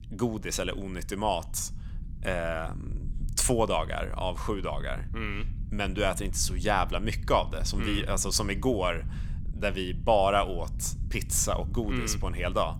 godis eller onyttig mat eh, två dagar av sju dagar. Mm. Men du äter inte så jävla mycket av det. Som, mm. vi, alltså som igår, där vi bara åt pizza och godis mm. på en hel dag.